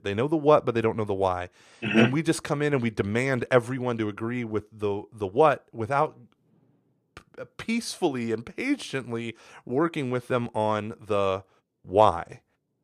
They know the what, but they don't know the why. Mm-hmm. And we just come in and we demand everyone to agree with the the what without peacefully and patiently working with them on the why.